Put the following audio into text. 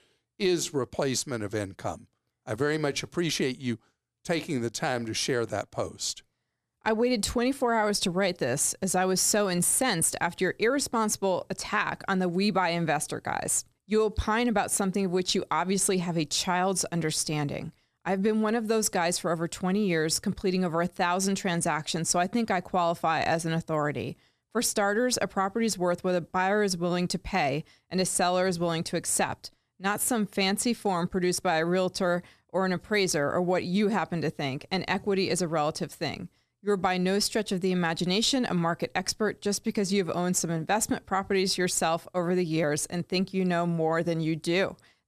is replacement of income. I very much appreciate you taking the time to share that post. I waited twenty-four hours to write this as I was so incensed after your irresponsible attack on the we buy investor guys. You opine about something of which you obviously have a child's understanding. I've been one of those guys for over 20 years, completing over 1,000 transactions, so I think I qualify as an authority. For starters, a property is worth what a buyer is willing to pay and a seller is willing to accept, not some fancy form produced by a realtor or an appraiser or what you happen to think. And equity is a relative thing. You are by no stretch of the imagination a market expert just because you have owned some investment properties yourself over the years and think you know more than you do.